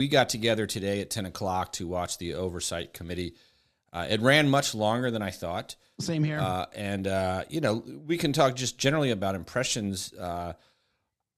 got together today at ten o'clock to watch the oversight committee uh, it ran much longer than i thought same here uh, and uh, you know we can talk just generally about impressions uh,